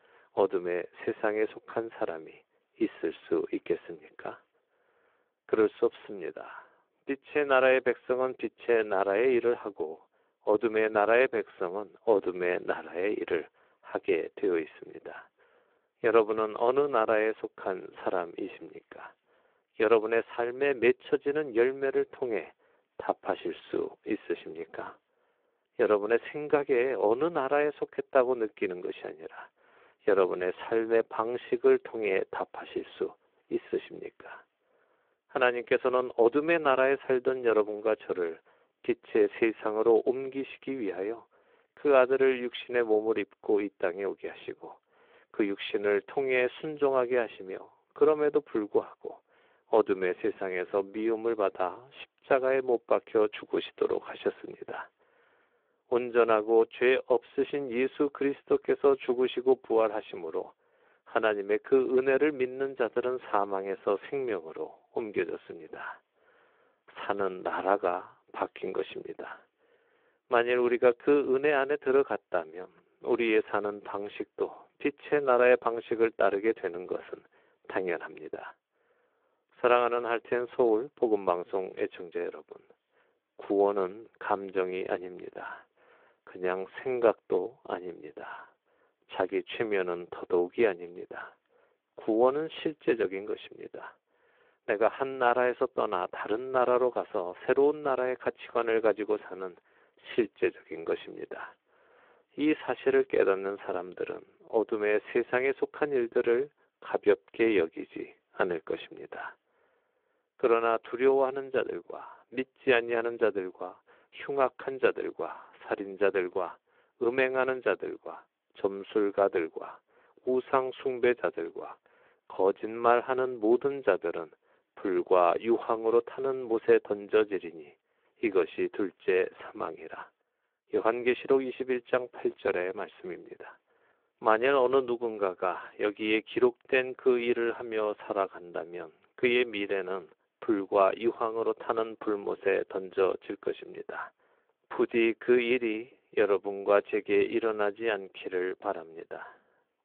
어둠의 세상에 속한 사람이 있을 수 있겠습니까? 그럴 수 없습니다. 빛의 나라의 백성은 빛의 나라의 일을 하고 어둠의 나라의 백성은 어둠의 나라의 일을 하게 되어 있습니다. 여러분은 어느 나라에 속한 사람이십니까? 여러분의 삶에 맺혀지는 열매를 통해 답하실 수 있으십니까? 여러분의 생각에 어느 나라에 속했다고 느끼는 것이 아니라 여러분의 삶의 방식을 통해 답하실 수 있으십니까? 하나님께서는 어둠의 나라에 살던 여러분과 저를 빛의 세상으로 옮기시기 위하여 그 아들을 육신의 몸을 입고 이 땅에 오게 하시고 그 육신을 통해 순종하게 하시며 그럼에도 불구하고 어둠의 세상에서 미움을 받아 십자가에 못 박혀 죽으시도록 하셨습니다. 온전하고 죄 없으신 예수 그리스도께서 죽으시고 부활하심으로 하나님의 그 은혜를 믿는 자들은 사망에서 생명으로 옮겨졌습니다. 사는 나라가 바뀐 것입니다. 만일 우리가 그 은혜 안에 들어갔다면 우리의 사는 방식도 빛의 나라의 방식을 따르게 되는 것은 당연합니다. 사랑하는 할튼 서울 복음방송의 청자 여러분, 구원은 감정이 아닙니다. 그냥 생각도 아닙니다. 자기 최면은 더더욱이 아닙니다. 구원은 실제적인 것입니다. 내가 한 나라에서 떠나 다른 나라로 가서 새로운 나라의 가치관을 가지고 사는 실제적인 것입니다. 이 사실을 깨닫는 사람들은 어둠의 세상에 속한 일들을 가볍게 여기지 않을 것입니다. 그러나 두려워하는 자들과 믿지 아니하는 자들과 흉악한 자들과 살인자들과 음행하는 자들과 점술가들과 우상 숭배자들과 거짓말하는 모든 자들은 불과 유황으로 타는 못에 던져지리니 이것이 둘째 사망이라. 요한계시록 21장 8절의 말씀입니다. 만일 어느 누군가가 여기에 기록된 그 일을 하며 살아간다면 그의 미래는 불과 유황으로 타는 불못에 던져질 것입니다. 부디 그 일이 여러분과 제게 일어나지 않기를 바랍니다.